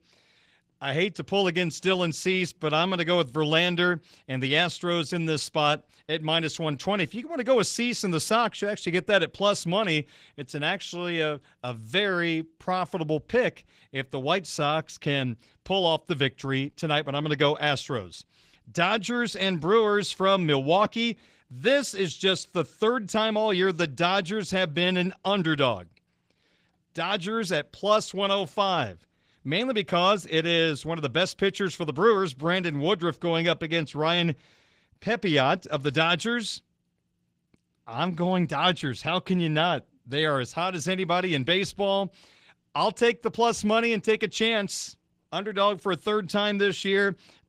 I hate to pull against Dylan Cease, but I'm going to go with Verlander and the Astros in this spot at minus 120. If you want to go with Cease and the Sox, you actually get that at plus money. It's an actually a, a very profitable pick if the White Sox can pull off the victory tonight. But I'm going to go Astros. Dodgers and Brewers from Milwaukee. This is just the third time all year the Dodgers have been an underdog. Dodgers at plus 105, mainly because it is one of the best pitchers for the Brewers, Brandon Woodruff, going up against Ryan Pepiat of the Dodgers. I'm going Dodgers. How can you not? They are as hot as anybody in baseball. I'll take the plus money and take a chance. Underdog for a third time this year.